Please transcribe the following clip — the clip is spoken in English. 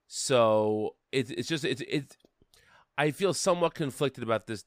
So it's, it's just—it's—I it's, feel somewhat conflicted about this